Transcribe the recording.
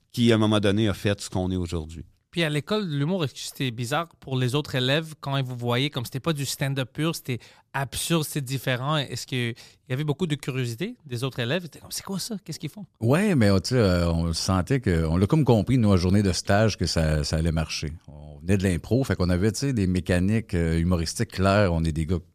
qui à un moment donné a fait ce qu'on est aujourd'hui puis à l'école, l'humour, c'était bizarre pour les autres élèves quand ils vous voyaient, comme c'était pas du stand-up pur, c'était absurde, c'était différent. Est-ce qu'il y avait beaucoup de curiosité des autres élèves? Comme, c'est quoi ça? Qu'est-ce qu'ils font? Oui, mais on sentait que... On l'a comme compris, nous, à journée de stage, que ça, ça allait marcher. On... De l'impro. Fait qu'on avait, des mécaniques euh, humoristiques claires. On est des